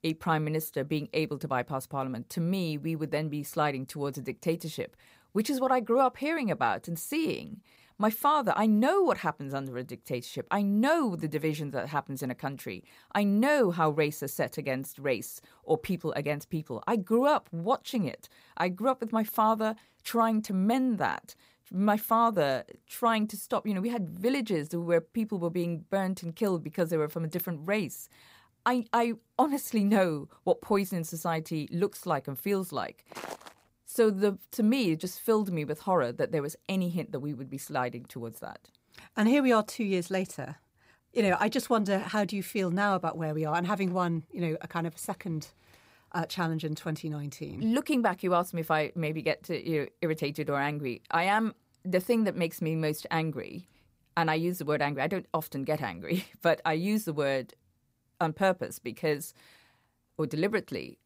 A prime minister being able to bypass parliament, to me, we would then be sliding towards a dictatorship, which is what I grew up hearing about and seeing. My father, I know what happens under a dictatorship. I know the division that happens in a country. I know how race is set against race or people against people. I grew up watching it. I grew up with my father trying to mend that. My father trying to stop, you know, we had villages where people were being burnt and killed because they were from a different race. I, I honestly know what poison in society looks like and feels like. So, the to me, it just filled me with horror that there was any hint that we would be sliding towards that. And here we are two years later. You know, I just wonder how do you feel now about where we are and having one, you know, a kind of second uh, challenge in 2019? Looking back, you asked me if I maybe get irritated or angry. I am the thing that makes me most angry, and I use the word angry. I don't often get angry, but I use the word. On purpose, because, or deliberately,